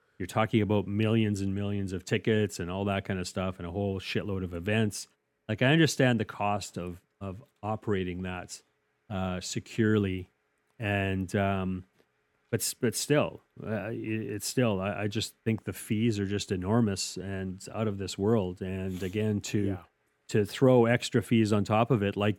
you're talking about millions and millions of tickets and all that kind of stuff and a whole shitload of events. Like I understand the cost of of operating that uh securely, and um, but but still, uh, it's it still I, I just think the fees are just enormous and out of this world. And again, to yeah. to throw extra fees on top of it,